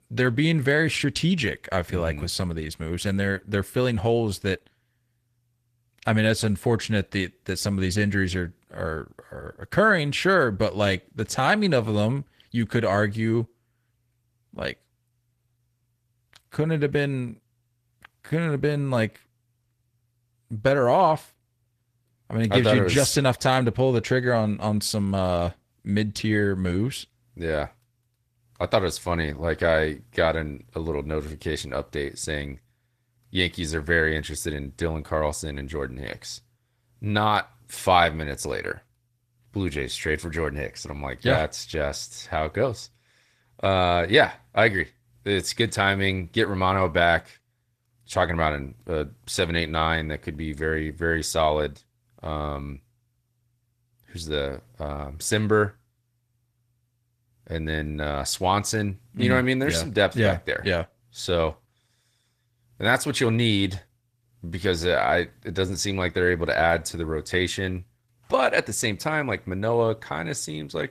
They're being very strategic, I feel like mm. with some of these moves and they're they're filling holes that I mean, it's unfortunate that that some of these injuries are, are are occurring, sure, but like the timing of them, you could argue like couldn't it have been couldn't it have been like better off? I mean, it gives you it was- just enough time to pull the trigger on on some uh Mid tier moves. Yeah. I thought it was funny. Like, I got an, a little notification update saying Yankees are very interested in Dylan Carlson and Jordan Hicks. Not five minutes later, Blue Jays trade for Jordan Hicks. And I'm like, yeah. that's just how it goes. uh Yeah, I agree. It's good timing. Get Romano back. Talking about a uh, 7 8 9 that could be very, very solid. Um, the um, Simber, and then uh, Swanson. You mm-hmm. know, what I mean, there's yeah. some depth yeah. back there. Yeah. So, and that's what you'll need because it, I it doesn't seem like they're able to add to the rotation. But at the same time, like Manoa, kind of seems